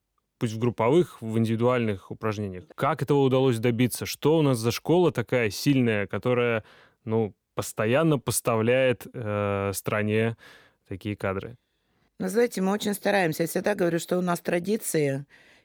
Пусть в групповых, в индивидуальных упражнениях. Как этого удалось добиться? Что у нас за школа такая сильная, которая, ну постоянно поставляет э, стране такие кадры? Ну, знаете, мы очень стараемся. Я всегда говорю, что у нас традиции,